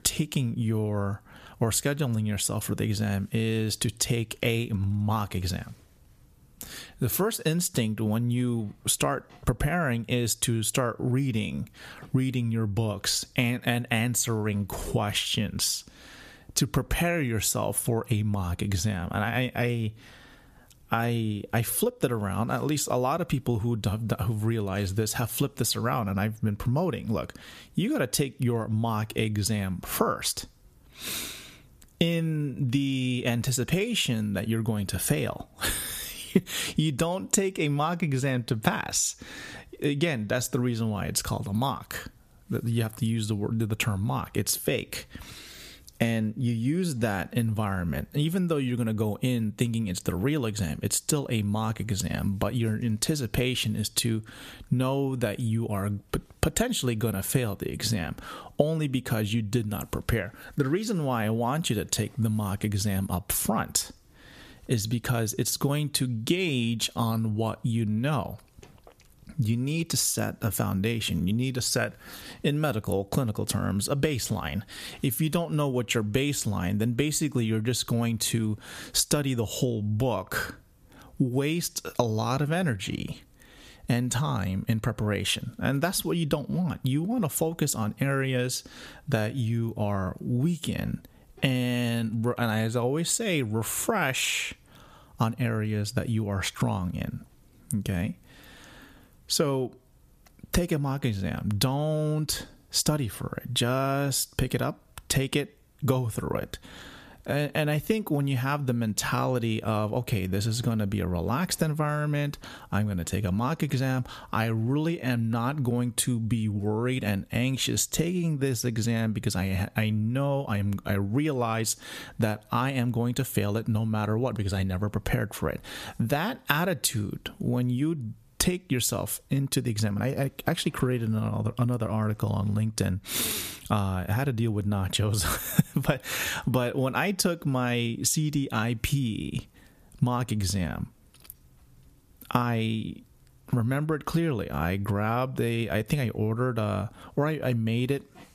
taking your or scheduling yourself for the exam is to take a mock exam. The first instinct when you start preparing is to start reading, reading your books and, and answering questions to prepare yourself for a mock exam. And I I, I, I flipped it around. At least a lot of people who do, who've realized this have flipped this around. And I've been promoting look, you got to take your mock exam first in the anticipation that you're going to fail. you don't take a mock exam to pass again that's the reason why it's called a mock you have to use the word the term mock it's fake and you use that environment even though you're going to go in thinking it's the real exam it's still a mock exam but your anticipation is to know that you are potentially going to fail the exam only because you did not prepare the reason why i want you to take the mock exam up front is because it's going to gauge on what you know. You need to set a foundation. You need to set in medical clinical terms a baseline. If you don't know what your baseline then basically you're just going to study the whole book, waste a lot of energy and time in preparation. And that's what you don't want. You want to focus on areas that you are weak in. And, and as I always say, refresh on areas that you are strong in. Okay. So take a mock exam. Don't study for it, just pick it up, take it, go through it. And I think when you have the mentality of okay, this is going to be a relaxed environment. I'm going to take a mock exam. I really am not going to be worried and anxious taking this exam because I I know I'm I realize that I am going to fail it no matter what because I never prepared for it. That attitude when you take yourself into the exam. I, I actually created another another article on LinkedIn. Uh, I Had to deal with nachos, but but when I took my CDIP mock exam, I remember it clearly. I grabbed a, I think I ordered a, or I, I made it.